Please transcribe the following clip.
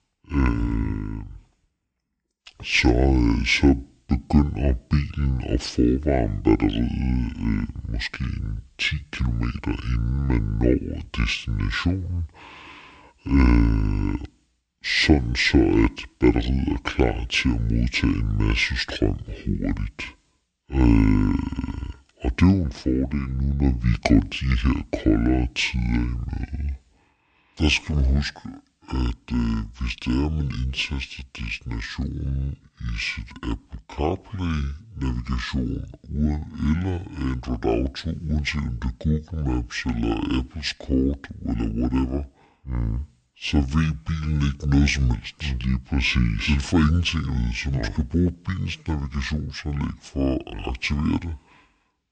mm-hmm. øh, så, så begynder bilen at forvarme batteriet øh, måske en 10 km inden man når destinationen, øh, sådan så at batteriet er klar til at modtage en masse strøm hurtigt. Øh, og det er jo en fordel nu, når vi går de her koldere tider i møde. Der skal man huske, at øh, hvis det er, at man indtaster destinationen i sit Apple CarPlay-navigation u- eller Android Auto, uanset om det er Google Maps eller Apples kort eller whatever, mm. så ved bilen ikke noget som helst. Lige præcis. Den får ingenting at vide, så man Nå. skal bruge bilens navigationsanlæg for at ja. aktivere det